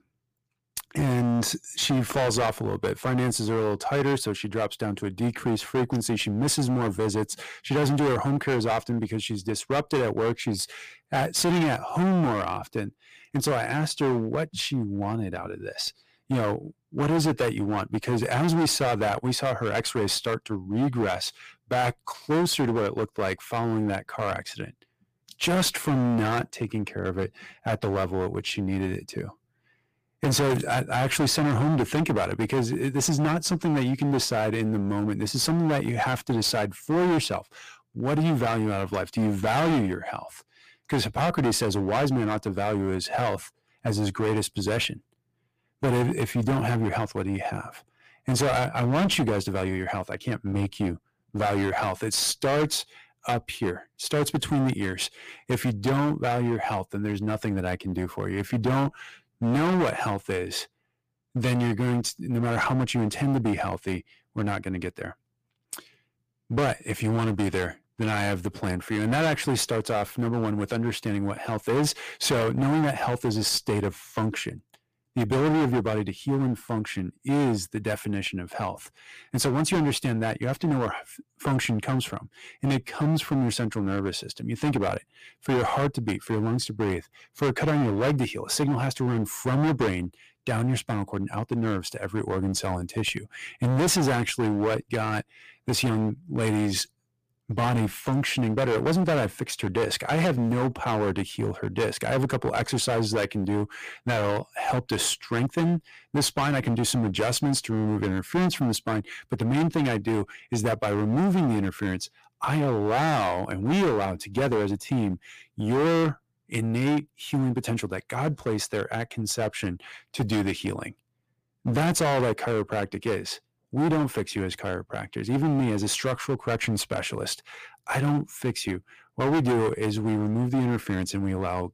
And she falls off a little bit. Finances are a little tighter, so she drops down to a decreased frequency. She misses more visits. She doesn't do her home care as often because she's disrupted at work. She's at, sitting at home more often. And so I asked her what she wanted out of this. You know, what is it that you want? Because as we saw that, we saw her x rays start to regress back closer to what it looked like following that car accident, just from not taking care of it at the level at which she needed it to and so i actually sent her home to think about it because this is not something that you can decide in the moment this is something that you have to decide for yourself what do you value out of life do you value your health because hippocrates says a wise man ought to value his health as his greatest possession but if, if you don't have your health what do you have and so I, I want you guys to value your health i can't make you value your health it starts up here starts between the ears if you don't value your health then there's nothing that i can do for you if you don't Know what health is, then you're going to, no matter how much you intend to be healthy, we're not going to get there. But if you want to be there, then I have the plan for you. And that actually starts off number one with understanding what health is. So knowing that health is a state of function. The ability of your body to heal and function is the definition of health. And so, once you understand that, you have to know where f- function comes from. And it comes from your central nervous system. You think about it for your heart to beat, for your lungs to breathe, for a cut on your leg to heal, a signal has to run from your brain down your spinal cord and out the nerves to every organ, cell, and tissue. And this is actually what got this young lady's. Body functioning better. It wasn't that I fixed her disc. I have no power to heal her disc. I have a couple exercises that I can do that'll help to strengthen the spine. I can do some adjustments to remove interference from the spine. But the main thing I do is that by removing the interference, I allow and we allow together as a team your innate healing potential that God placed there at conception to do the healing. That's all that chiropractic is. We don't fix you as chiropractors. Even me as a structural correction specialist, I don't fix you. What we do is we remove the interference and we allow